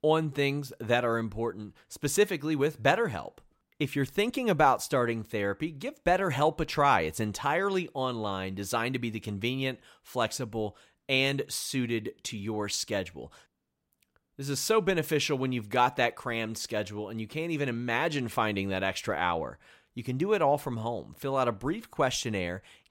on things that are important, specifically with BetterHelp. If you're thinking about starting therapy, give BetterHelp a try. It's entirely online, designed to be the convenient, flexible, and suited to your schedule. This is so beneficial when you've got that crammed schedule and you can't even imagine finding that extra hour. You can do it all from home. Fill out a brief questionnaire,